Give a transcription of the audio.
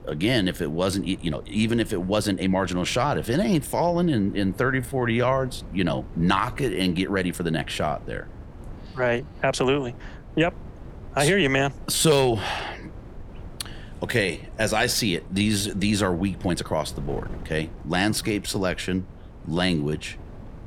again if it wasn't you know even if it wasn't a marginal shot if it ain't falling in, in 30 40 yards you know knock it and get ready for the next shot there right absolutely yep i hear you man so okay as i see it these these are weak points across the board okay landscape selection language